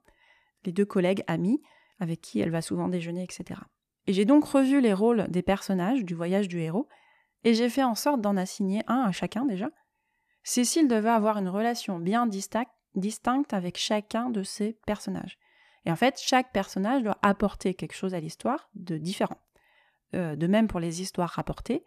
Les deux collègues amis avec qui elle va souvent déjeuner, etc. Et j'ai donc revu les rôles des personnages du voyage du héros, et j'ai fait en sorte d'en assigner un à chacun déjà. Cécile devait avoir une relation bien distincte avec chacun de ses personnages. Et en fait, chaque personnage doit apporter quelque chose à l'histoire de différent. Euh, de même pour les histoires rapportées,